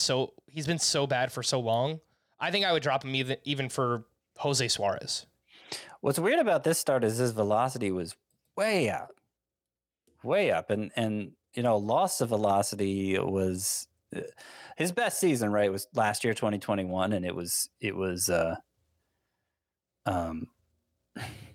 so, he's been so bad for so long. I think I would drop him even, even for Jose Suarez. What's weird about this start is his velocity was way up, way up. and And, you know, loss of velocity was. His best season, right, was last year, 2021, and it was it was uh, um,